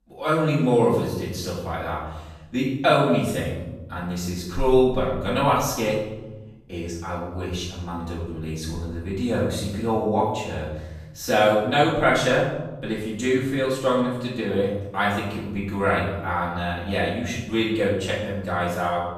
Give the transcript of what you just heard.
only more of us did stuff like that. The only thing, and this is cruel, but I'm going to ask it, is I wish Amanda would release one of the videos so you could all watch her. So no pressure but if you do feel strong enough to do it, i think it would be great. and uh, yeah, you should really go check them guys out.